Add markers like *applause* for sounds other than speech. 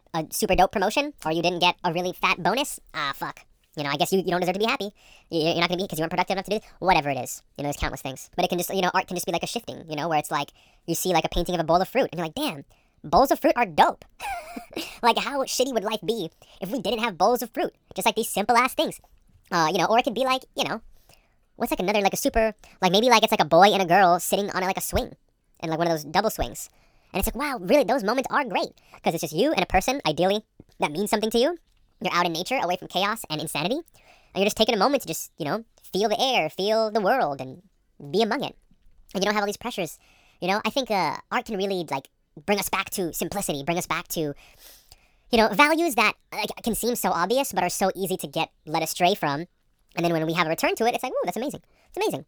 a super dope promotion, or you didn't get a really fat bonus. Ah, fuck. You know, I guess you you don't deserve to be happy. You, you're not gonna be because you weren't productive enough to do this. Whatever it is, you know, there's countless things, but it can just you know, art can just be like a shifting, you know, where it's like, you see like a painting of a bowl of fruit, and you're like, damn, bowls of fruit are dope. *laughs* like how shitty would life be if we didn't have bowls of fruit just like these simple ass things uh you know or it could be like you know what's like another like a super like maybe like it's like a boy and a girl sitting on a, like a swing and like one of those double swings and it's like wow really those moments are great cuz it's just you and a person ideally that means something to you you're out in nature away from chaos and insanity and you're just taking a moment to just you know feel the air, feel the world, and be among it. And you don't have all these pressures, you know I think uh art can really like bring us back to simplicity, bring us back to you know values that like, can seem so obvious but are so easy to get led astray from. and then when we have a return to it, it's like, whoa, that's amazing. It's amazing.